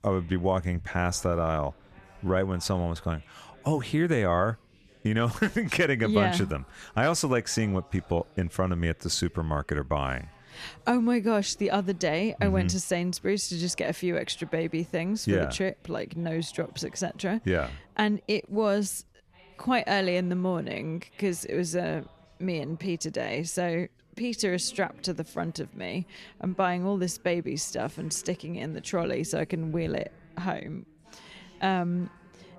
I would be walking past that aisle right when someone was going, "Oh, here they are," you know, getting a yeah. bunch of them. I also like seeing what people in front of me at the supermarket are buying. Oh my gosh! The other day I mm-hmm. went to Sainsbury's to just get a few extra baby things for yeah. the trip, like nose drops, etc. Yeah, and it was quite early in the morning because it was a me and peter day so peter is strapped to the front of me i'm buying all this baby stuff and sticking it in the trolley so i can wheel it home um